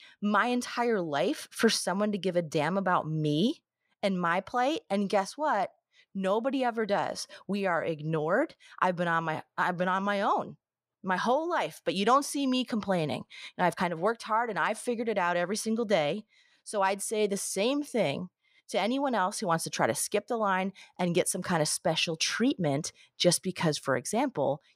my entire life for someone to give a damn about me and my plight. And guess what? Nobody ever does. We are ignored. I've been on my I've been on my own my whole life, but you don't see me complaining. And I've kind of worked hard and I've figured it out every single day. So I'd say the same thing to anyone else who wants to try to skip the line and get some kind of special treatment just because, for example,